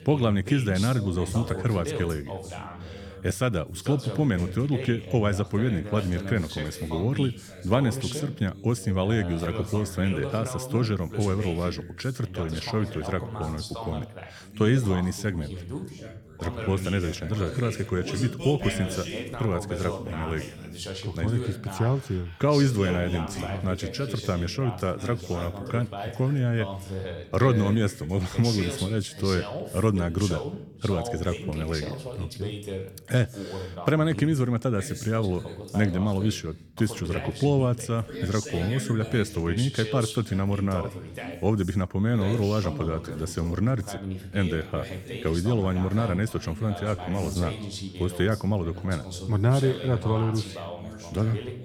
Poglavnik izdaje naredbu za osnutak Hrvatske legije. E sada, u sklopu pomenute odluke, ovaj zapovjednik Vladimir Kren, o kome smo govorili, 12. srpnja osniva legiju zrakoplovstva NDH sa stožerom, ovo je vrlo važno, u četvrtoj mješovitoj zrakoplovnoj pukovni. To je izdvojeni segment zrakoplovstva nezavisne države Hrvatske koja će biti okosnica Hrvatske zrakoplovne legije. To ne, kao neki je? specijalci? Kao izdvojena jedinica. Aha. Znači četvrta mješovita zrakoplovna pukovnija je rodno mjesto, mogli bismo reći, to je rodna gruda Hrvatske zrakoplovne legije. Okay. E, prema nekim izvorima tada se prijavilo negdje malo više od tisuću zrakoplovaca i zrakoplovnog osoblja, 500 vojnika i par stotina mornara. Ovdje bih napomenuo vrlo važan podatak, da se o mornarici NDH kao i djelovanju mornara na istočnom fronti jako malo zna. Postoji jako malo dokumenta. Mornari ratovali u Rusiji? Da, da.